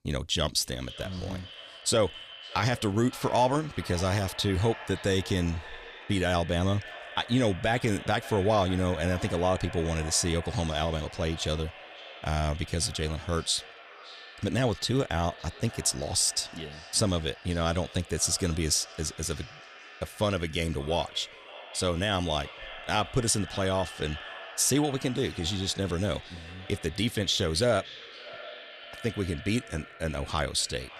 you know, jumps them at that mm-hmm. point. So, I have to root for Auburn because I have to hope that they can beat Alabama. I, you know, back in back for a while, you know, and I think a lot of people wanted to see Oklahoma Alabama play each other uh, because of Jalen Hurts. But now with Tua out, I think it's lost yeah. some of it. You know, I don't think this is going to be as, as, as of a, a fun of a game to watch. So now I'm like, I'll put us in the playoff and see what we can do because you just never know mm-hmm. if the defense shows up. I think we can beat an, an Ohio State.